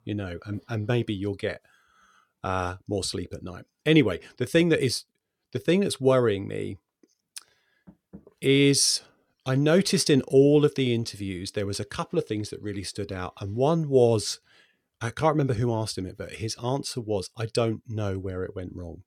you know and, and maybe you'll get uh, more sleep at night anyway the thing that is the thing that's worrying me is i noticed in all of the interviews there was a couple of things that really stood out and one was i can't remember who asked him it but his answer was i don't know where it went wrong